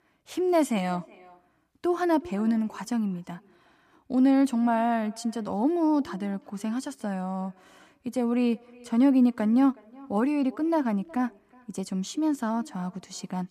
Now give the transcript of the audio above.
힘내세요. 또 하나 배우는 과정입니다. 오늘 정말 진짜 너무 다들 고생하셨어요. 이제 우리 저녁이니까요. 월요일이 끝나가니까 이제 좀 쉬면서 저하고 두 시간